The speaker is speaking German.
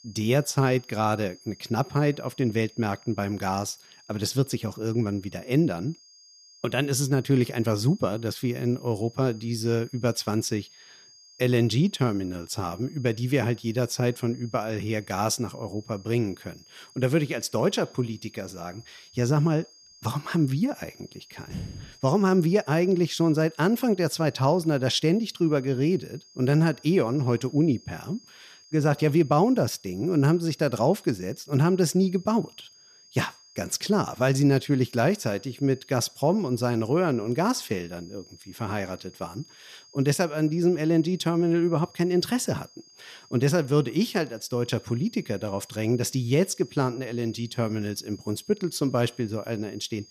derzeit gerade eine Knappheit auf den Weltmärkten beim Gas, aber das wird sich auch irgendwann wieder ändern. Und dann ist es natürlich einfach super, dass wir in Europa diese über 20 LNG Terminals haben, über die wir halt jederzeit von überall her Gas nach Europa bringen können. Und da würde ich als deutscher Politiker sagen, ja, sag mal, warum haben wir eigentlich keinen? Warum haben wir eigentlich schon seit Anfang der 2000er da ständig drüber geredet und dann hat Eon heute Uniper gesagt, ja, wir bauen das Ding und haben sich da drauf gesetzt und haben das nie gebaut. Ja, ganz klar, weil sie natürlich gleichzeitig mit Gazprom und seinen Röhren und Gasfeldern irgendwie verheiratet waren und deshalb an diesem LNG-Terminal überhaupt kein Interesse hatten. Und deshalb würde ich halt als deutscher Politiker darauf drängen, dass die jetzt geplanten LNG-Terminals in Brunsbüttel zum Beispiel so einer entstehen,